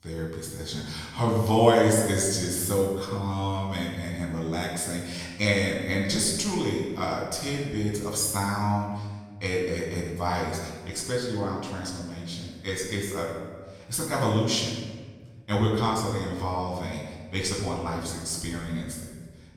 therapy session. Her oh. voice is just so calm and and, and relaxing, and, and just truly uh, tidbits of sound advice especially around transformation it's, it's, a, it's an evolution mm-hmm. and we're constantly evolving based upon life's experiences